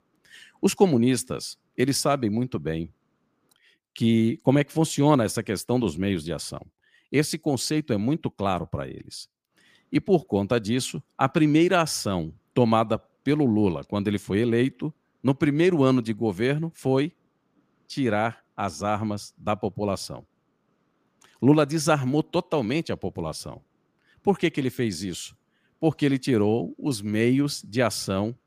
os comunistas, eles sabem muito bem que, como é que funciona essa questão dos meios de ação. Esse conceito é muito claro para eles. E por conta disso, a primeira ação tomada pelo Lula quando ele foi eleito, no primeiro ano de governo, foi tirar as armas da população. Lula desarmou totalmente a população. Por que, que ele fez isso? Porque ele tirou os meios de ação